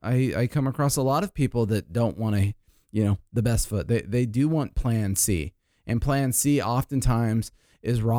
I, I come across a lot of people that don't want to, you know, the best foot. They, they do want plan C. And plan C oftentimes is